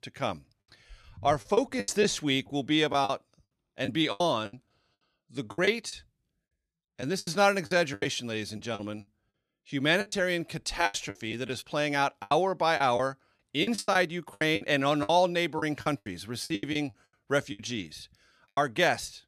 to come. Our focus this week will be about and beyond the great. And this is not an exaggeration, ladies and gentlemen. Humanitarian catastrophe that is playing out hour by hour inside Ukraine and on all neighboring countries receiving refugees. Our guest,